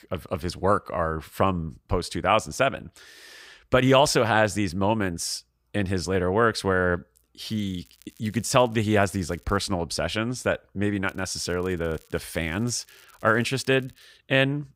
of, of his work are from post 2007 but he also has these moments in his later works where he, you could tell that he has these like personal obsessions that maybe not necessarily the, the fans are interested in.